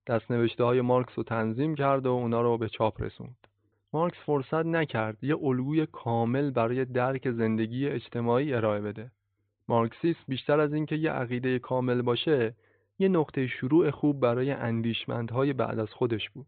دست نوشته های مارکس رو تنظیم کرد و اونا رو به چاپ رسوند. مارکس فرصت نکرد یه الگوی کامل برای درک زندگی اجتماعی ارائه بده. مارکسیسم بیشتر از اینکه یه عقیده کامل باشه، یه نقطه شروع خوب برای اندیشمندهای بعد از خودش